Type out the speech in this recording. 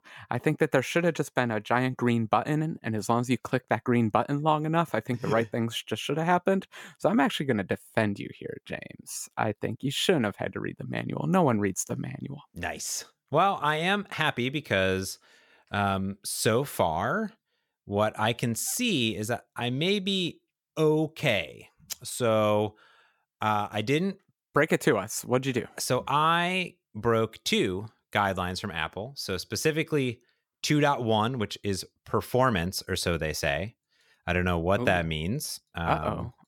I think that there should have just been a giant green button. And as long as you click that green button long enough, I think the right things just should have happened. So I'm actually going to defend you here, James. I think you shouldn't have had to read the manual. No one reads the manual. Nice. Well, I am happy because um, so far, what I can see is that I may be. OK, so uh I didn't break it to us. What'd you do? So I broke two guidelines from Apple. So specifically 2.1, which is performance or so they say. I don't know what Ooh. that means. Oh,